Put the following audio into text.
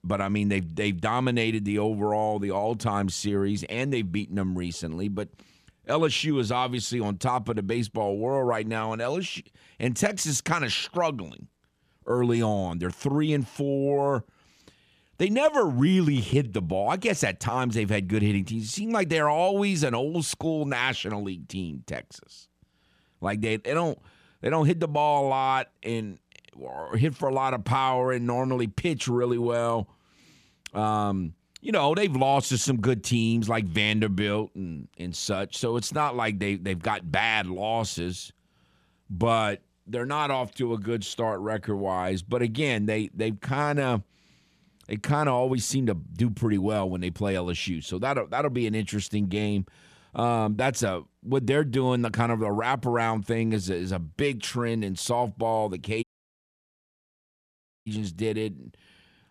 but I mean, they've they've dominated the overall the all time series, and they've beaten them recently. But LSU is obviously on top of the baseball world right now and LSU and Texas kind of struggling early on. They're 3 and 4. They never really hit the ball. I guess at times they've had good hitting teams. It Seems like they're always an old school National League team, Texas. Like they, they don't they don't hit the ball a lot and or hit for a lot of power and normally pitch really well. Um you know they've lost to some good teams like Vanderbilt and, and such, so it's not like they they've got bad losses, but they're not off to a good start record wise. But again they they've kinda, they kind of they kind of always seem to do pretty well when they play LSU. So that that'll be an interesting game. Um, that's a what they're doing the kind of a wraparound thing is a, is a big trend in softball. The Cajuns did it. Uh,